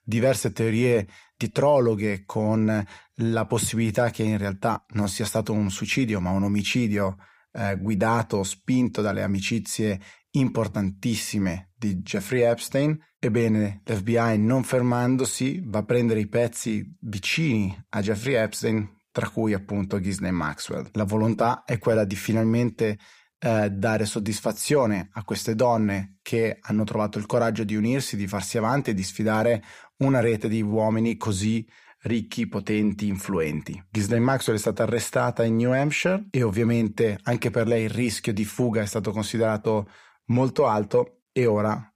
diverse teorie di titologhe con la possibilità che in realtà non sia stato un suicidio, ma un omicidio eh, guidato, spinto dalle amicizie importantissime di Jeffrey Epstein ebbene l'FBI non fermandosi va a prendere i pezzi vicini a Jeffrey Epstein tra cui appunto Ghislaine Maxwell la volontà è quella di finalmente eh, dare soddisfazione a queste donne che hanno trovato il coraggio di unirsi di farsi avanti e di sfidare una rete di uomini così ricchi, potenti, influenti Ghislaine Maxwell è stata arrestata in New Hampshire e ovviamente anche per lei il rischio di fuga è stato considerato molto alto e ora